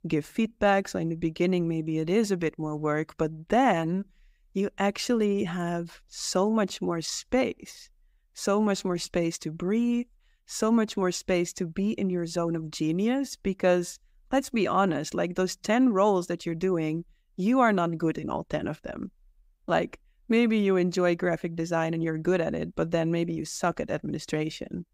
Give feedback. So, in the beginning, maybe it is a bit more work, but then you actually have so much more space, so much more space to breathe, so much more space to be in your zone of genius. Because let's be honest, like those 10 roles that you're doing, you are not good in all 10 of them. Like maybe you enjoy graphic design and you're good at it, but then maybe you suck at administration,